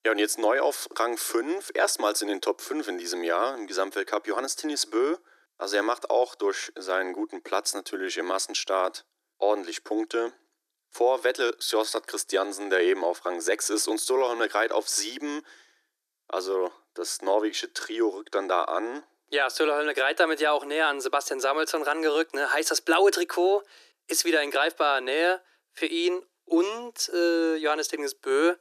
Ja, und jetzt neu auf Rang 5, erstmals in den Top 5 in diesem Jahr, im Gesamtweltcup Johannes Tinnis Bö. Also, er macht auch durch seinen guten Platz natürlich im Massenstart ordentlich Punkte. Vor Wettel Sjostad, Christiansen, der eben auf Rang 6 ist, und Stöhlerhöhne-Greit auf 7. Also, das norwegische Trio rückt dann da an. Ja, Stöhlerhöhne-Greit damit ja auch näher an Sebastian Samuelsson rangerückt. Ne? Heißt, das blaue Trikot ist wieder in greifbarer Nähe für ihn. Und äh, Johannes Dinges